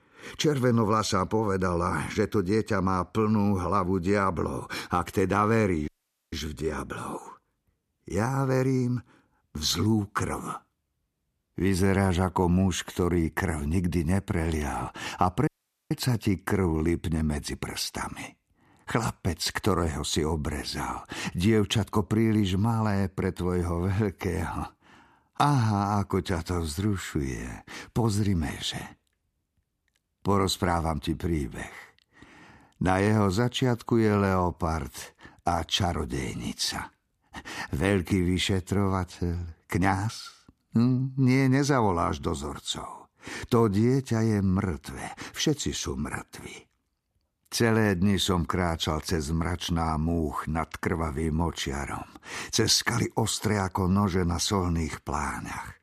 Červenovlasa povedala, že to dieťa má plnú hlavu diablov, ak teda veríš v diablov. Ja verím v zlú krv. Vyzeráš ako muž, ktorý krv nikdy neprelial a preca ti krv lipne medzi prstami. Chlapec, ktorého si obrezal, dievčatko príliš malé pre tvojho veľkého. Aha, ako ťa to vzrušuje. Pozrime že. Porozprávam ti príbeh. Na jeho začiatku je leopard a čarodejnica. Veľký vyšetrovateľ, kňaz? Nie, nezavoláš dozorcov. To dieťa je mŕtve, všetci sú mŕtvi. Celé dni som kráčal cez mračná múch nad krvavým močiarom, cez skaly ostré ako nože na solných pláňach.